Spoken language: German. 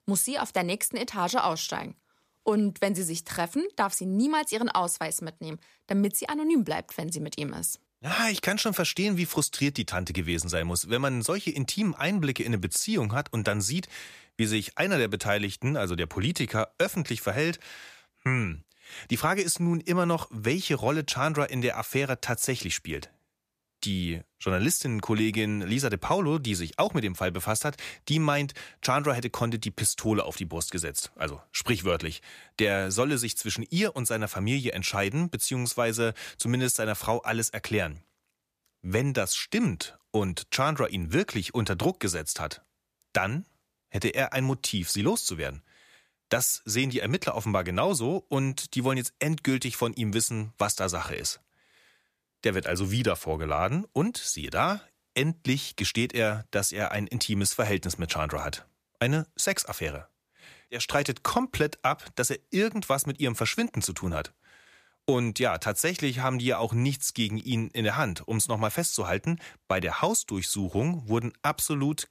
muss sie auf der nächsten Etage aussteigen. Und wenn sie sich treffen, darf sie niemals ihren Ausweis mitnehmen, damit sie anonym bleibt, wenn sie mit ihm ist. Ja, ich kann schon verstehen, wie frustriert die Tante gewesen sein muss, wenn man solche intimen Einblicke in eine Beziehung hat und dann sieht, wie sich einer der Beteiligten, also der Politiker, öffentlich verhält. Hm. Die Frage ist nun immer noch, welche Rolle Chandra in der Affäre tatsächlich spielt. Die Journalistin-Kollegin Lisa de Paulo, die sich auch mit dem Fall befasst hat, die meint, Chandra hätte konnte die Pistole auf die Brust gesetzt. Also sprichwörtlich, der solle sich zwischen ihr und seiner Familie entscheiden, beziehungsweise zumindest seiner Frau alles erklären. Wenn das stimmt und Chandra ihn wirklich unter Druck gesetzt hat, dann hätte er ein Motiv, sie loszuwerden. Das sehen die Ermittler offenbar genauso und die wollen jetzt endgültig von ihm wissen, was da Sache ist. Der wird also wieder vorgeladen und siehe da, endlich gesteht er, dass er ein intimes Verhältnis mit Chandra hat. Eine Sexaffäre. Er streitet komplett ab, dass er irgendwas mit ihrem Verschwinden zu tun hat. Und ja, tatsächlich haben die ja auch nichts gegen ihn in der Hand. Um es nochmal festzuhalten, bei der Hausdurchsuchung wurden absolut